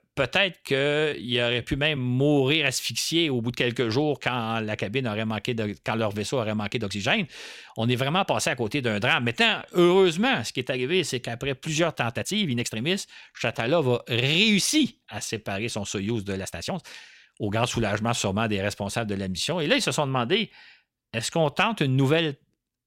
peut-être qu'ils auraient pu même mourir asphyxiés au bout de quelques jours quand la cabine aurait manqué, de, quand leur vaisseau aurait manqué d'oxygène. On est vraiment passé à côté d'un drame. Maintenant, heureusement, ce qui est arrivé, c'est qu'après plusieurs tentatives in extremis, Chattalov a réussi à séparer son Soyouz de la station au grand soulagement sûrement des responsables de la mission. Et là, ils se sont demandés est-ce qu'on tente une nouvelle